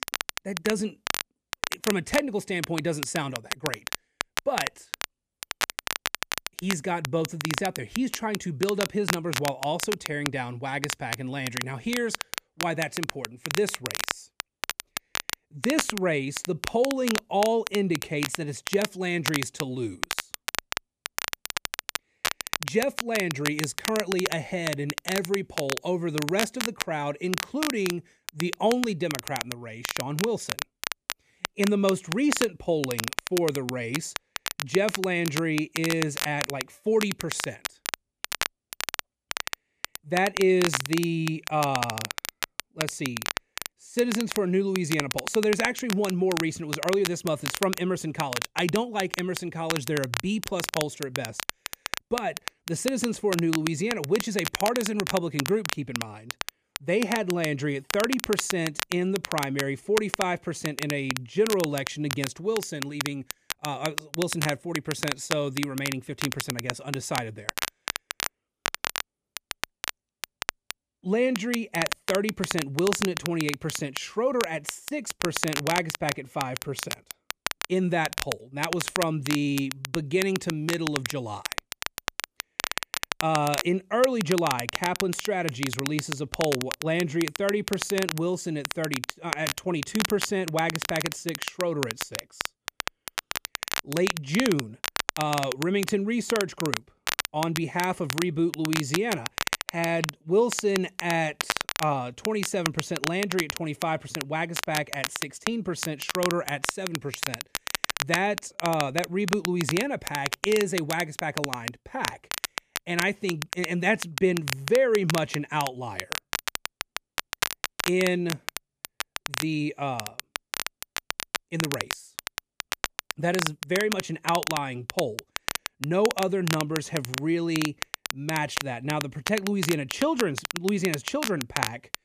that doesn't from a technical standpoint doesn't sound all that great, but he's got both of these out there he's trying to build up his numbers while also tearing down Pack and landry now here's why that's important for this race this race the polling all indicates that it's jeff landry's to lose jeff landry is currently ahead in every poll over the rest of the crowd including the only democrat in the race sean wilson in the most recent polling for the race jeff landry is at like 40% that is the uh let's see citizens for a new louisiana poll so there's actually one more recent it was earlier this month it's from emerson college i don't like emerson college they're a b plus pollster at best but the citizens for a new louisiana which is a partisan republican group keep in mind they had landry at 30% in the primary 45% in a general election against wilson leaving uh, Wilson had forty percent, so the remaining fifteen percent, I guess, undecided. There, Landry at thirty percent, Wilson at twenty-eight percent, Schroeder at six percent, Wagaspack at five percent. In that poll, and that was from the beginning to middle of July. Uh, in early July, Kaplan Strategies releases a poll: Landry at thirty percent, Wilson at thirty uh, at twenty-two percent, Wagaspack at six, Schroeder at six. Late June, uh, Remington Research Group, on behalf of Reboot Louisiana, had Wilson at twenty seven percent, Landry at twenty five percent, Wagstaff at sixteen percent, Schroeder at seven percent. That uh, that Reboot Louisiana pack is a pack aligned pack, and I think and that's been very much an outlier in the uh, in the race. That is very much an outlying poll. No other numbers have really matched that. Now the Protect Louisiana children's Louisiana's children pack